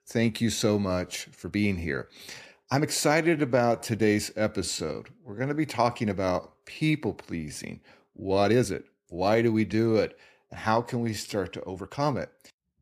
Thank you so much for being here. I'm excited about today's episode. We're going to be talking about people pleasing. What is it? Why do we do it? And how can we start to overcome it?